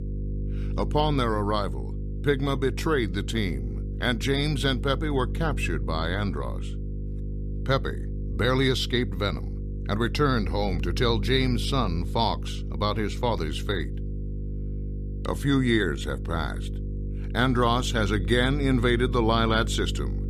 Upon their arrival, Pygma betrayed the team, and James and Peppy were captured by Andros. Pepe barely escaped venom and returned home to tell James' son Fox about his father's fate. A few years have passed. Andros has again invaded the Lilat system.